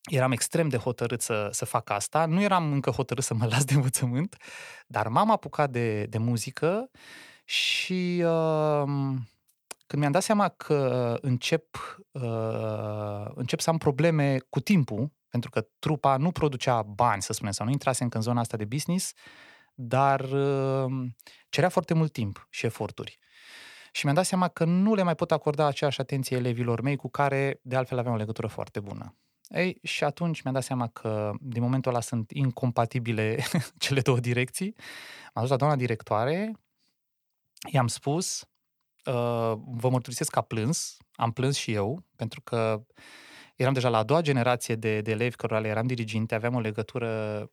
eram extrem de hotărât să, să fac asta, nu eram încă hotărât să mă las de învățământ, dar m-am apucat de, de muzică și... Uh... Când mi-am dat seama că încep, uh, încep să am probleme cu timpul, pentru că trupa nu producea bani, să spunem, sau nu intrase încă în zona asta de business, dar uh, cerea foarte mult timp și eforturi. Și mi-am dat seama că nu le mai pot acorda aceeași atenție elevilor mei, cu care de altfel aveam o legătură foarte bună. Ei, și atunci mi-am dat seama că, din momentul ăla, sunt incompatibile cele două direcții. M-am dus la doamna directoare, i-am spus. Uh, vă mărturisesc că a plâns, am plâns și eu, pentru că eram deja la a doua generație de, de elevi, cărora le eram diriginte, aveam o legătură